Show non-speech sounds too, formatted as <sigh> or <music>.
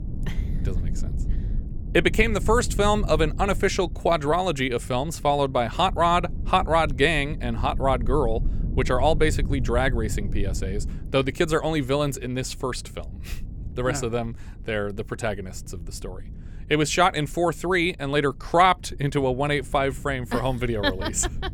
<laughs> it doesn't make sense. It became the first film of an unofficial quadrology of films, followed by Hot Rod, Hot Rod Gang, and Hot Rod Girl, which are all basically drag racing PSAs, though the kids are only villains in this first film. The rest yeah. of them, they're the protagonists of the story. It was shot in 4.3 and later cropped into a 1.8.5 frame for home video release.